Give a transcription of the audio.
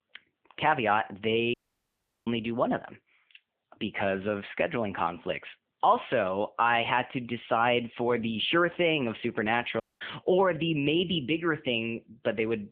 Caveat: they only do one of them because of scheduling conflicts. Also, I had to decide for the sure thing of Supernatural or the maybe bigger thing, but they would